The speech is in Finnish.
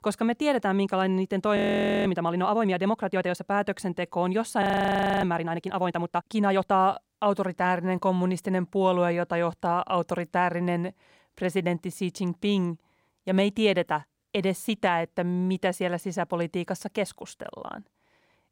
Koska me tiedetään, minkälainen niiden toimintamalli on no avoimia demokratioita, joissa päätöksenteko on jossain määrin ainakin avointa, mutta Kiina johtaa autoritäärinen kommunistinen puolue, jota johtaa autoritäärinen presidentti Xi Jinping, ja me ei tiedetä edes sitä, että mitä siellä sisäpolitiikassa keskustellaan.